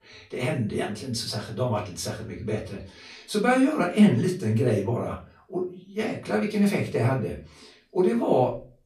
det hände egentligen inte så särskilt, de var inte särskilt mycket bättre. Så började jag göra en liten grej bara, och jäkla vilken effekt det hade. Och det var